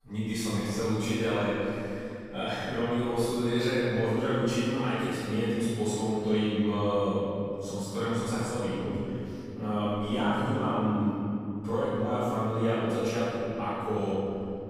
Nikdy som nechcel učiť, ale ironiou osudu je, že možno, že učím, aj keď nie tým spôsobom, ktorým som, ktorému som sa chcel vyhnúť. Ja vnímam projekt Moja familia od začiatku ako